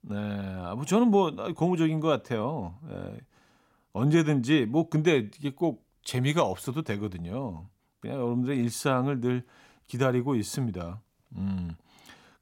뭐 저는 뭐 고무적인 것 같아요. 네, 언제든지, 뭐, 근데 이게 꼭 재미가 없어도 되거든요. 그냥 여러분들의 일상을 늘 기다리고 있습니다. 음.